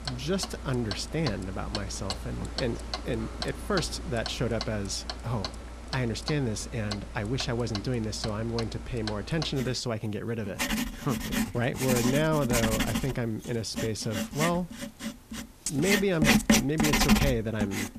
just understand about myself. And and and at first that showed up as oh I understand this and I wish I wasn't doing this, so I'm going to pay more attention to this so I can get rid of it. Right. Where now though, I think I'm in a space of well, maybe I'm maybe it's okay that I'm